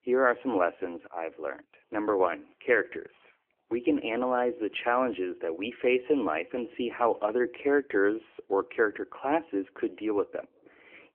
Here are some lessons I've learned. Number one, characters. We can analyze the challenges that we face in life and see how other characters or character classes could deal with them.